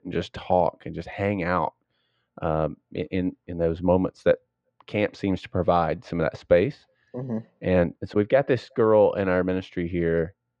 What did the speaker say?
and just talk and just hang out um, in in those moments that camp seems to provide some of that space mm-hmm. and so we've got this girl in our ministry here